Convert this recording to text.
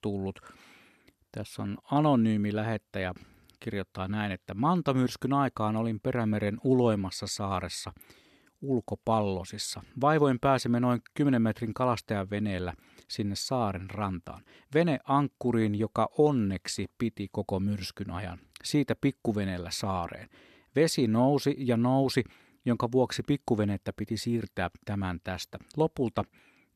tullut. Tässä on anonyymi lähettäjä. Kirjoittaa näin, että mantamyrskyn aikaan olin perämeren uloimassa saaressa ulkopallosissa. Vaivoin pääsimme noin 10 metrin kalastajan veneellä sinne saaren rantaan. Vene ankkuriin, joka onneksi piti koko myrskyn ajan. Siitä pikkuvenellä saareen. Vesi nousi ja nousi, jonka vuoksi pikkuvenettä piti siirtää tämän tästä. Lopulta